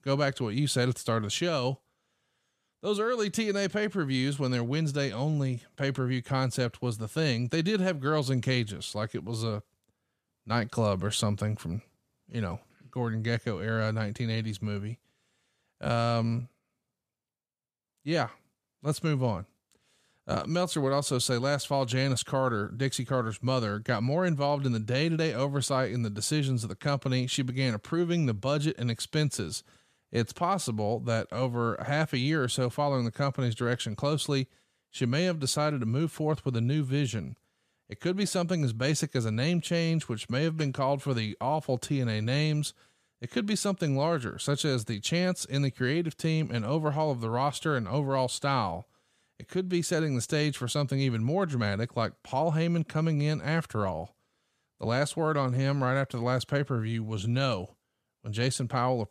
go back to what you said at the start of the show, those early TNA pay per views, when their Wednesday only pay per view concept was the thing, they did have girls in cages, like it was a nightclub or something from, you know, Gordon Gecko era 1980s movie. Um, yeah, let's move on. Uh, Meltzer would also say last fall, Janice Carter, Dixie Carter's mother, got more involved in the day to day oversight in the decisions of the company. She began approving the budget and expenses. It's possible that over half a year or so following the company's direction closely, she may have decided to move forth with a new vision. It could be something as basic as a name change, which may have been called for the awful TNA names. It could be something larger, such as the chance in the creative team and overhaul of the roster and overall style. It could be setting the stage for something even more dramatic like Paul Heyman coming in after all. The last word on him right after the last pay-per-view was no. When Jason Powell of